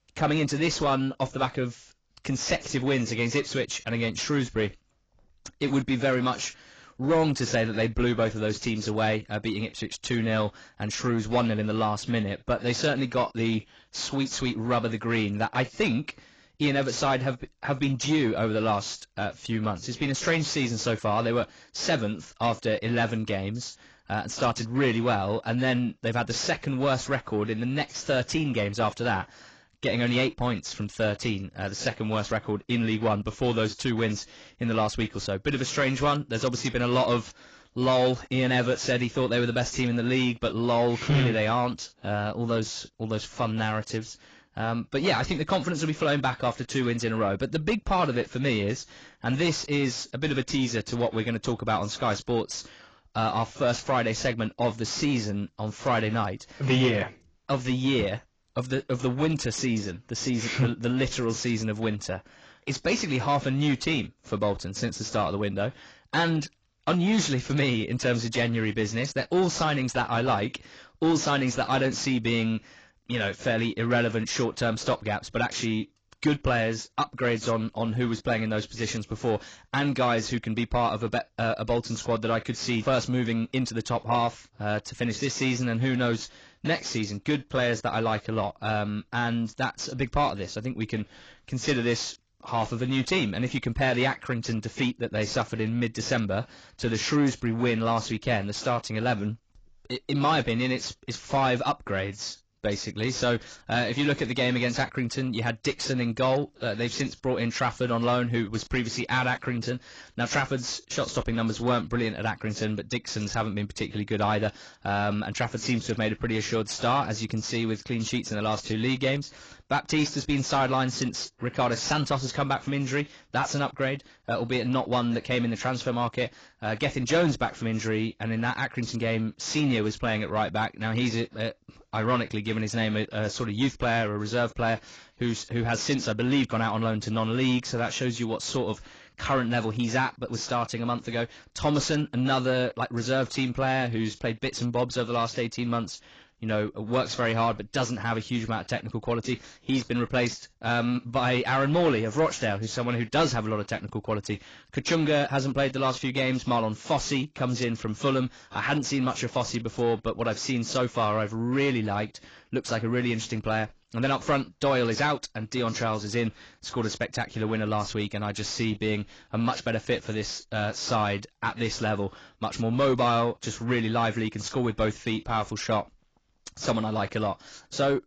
coming into this one off the back of consecutive wins against Ipswich and against Shrewsbury. It would be very much wrong to say that they blew both of those teams away uh, beating Ipswich 2-0 and Shrews 1-0 in the last minute but they certainly got the sweet sweet rubber the green that I think Ian side have have been due over the last uh, few months it's been a strange season so far they were seventh after 11 games uh, and started really well and then they've had the second worst record in the next 13 games after that Getting only eight points from thirteen, uh, the second worst record in League One before those two wins in the last week or so. Bit of a strange one. There's obviously been a lot of "lol." Ian Evatt said he thought they were the best team in the league, but "lol," hmm. clearly they aren't. Uh, all those, all those fun narratives. Um, but yeah, I think the confidence will be flowing back after two wins in a row. But the big part of it for me is, and this is a bit of a teaser to what we're going to talk about on Sky Sports, uh, our first Friday segment of the season on Friday night. The year of the year of the of the winter season the season the, the literal season of winter it's basically half a new team for Bolton since the start of the window and unusually for me in terms of january business they're all signings that i like all signings that i don't see being you know fairly irrelevant short term stopgaps but actually Good players, upgrades on, on who was playing in those positions before, and guys who can be part of a, uh, a Bolton squad that I could see first moving into the top half uh, to finish this season and who knows next season. Good players that I like a lot. Um, and that's a big part of this. I think we can consider this half of a new team. And if you compare the Accrington defeat that they suffered in mid December to the Shrewsbury win last weekend, the starting 11, it, in my opinion, it's, it's five upgrades. Basically, so uh, if you look at the game against Accrington, you had Dixon in goal. Uh, they've since brought in Trafford on loan, who was previously at Accrington. Now Trafford's shot stopping numbers weren't brilliant at Accrington, but Dixon's haven't been particularly good either. Um, and Trafford seems to have made a pretty assured start, as you can see with clean sheets in the last two league games. Baptiste has been sidelined since Ricardo Santos has come back from injury. That's an upgrade, uh, albeit not one that came in the transfer market. Uh, Gethin Jones back from injury, and in that Accrington game, Senior was playing at right back. Now he's a uh, Ironically, given his name, a sort of youth player, a reserve player, who's who has since, I believe, gone out on loan to non-league. So that shows you what sort of current level he's at. But was starting a month ago. Thomason, another like reserve team player, who's played bits and bobs over the last eighteen months you know, works very hard but doesn't have a huge amount of technical quality. he's been replaced um, by aaron morley of rochdale, who's someone who does have a lot of technical quality. kachunga hasn't played the last few games. marlon fossey comes in from fulham. i hadn't seen much of fossey before, but what i've seen so far, i've really liked. looks like a really interesting player. and then up front, doyle is out and dion charles is in. scored a spectacular winner last week and i just see being a much better fit for this uh, side at this level. much more mobile, just really lively, can score with both feet, powerful shot. Someone I like a lot. So,